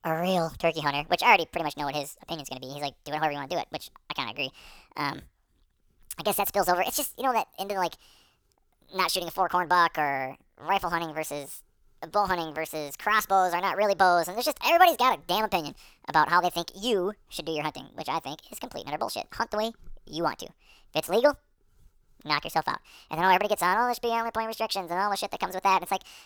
a real turkey hunter, which I already pretty much know what his opinion's gonna be. He's like, do it however you wanna do it, which I kinda agree. Um, I guess that spills over. It's just, you know, that into the like, not shooting a four corn buck or rifle hunting versus bull hunting versus crossbows are not really bows, and there's just everybody's got a damn opinion about how they think you should do your hunting, which I think is complete and utter bullshit. Hunt the way you want to. If it's legal, knock yourself out, and then all oh, everybody gets on all this beyond their point restrictions and all the shit that comes with that, and it's like,